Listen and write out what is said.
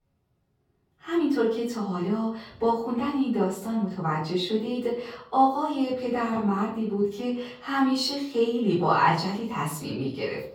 همینطور که تا حالا با خوندن این داستان متوجه شدید آقای پدر مردی بود که همیشه خیلی با عجلی تصمیم می گرفت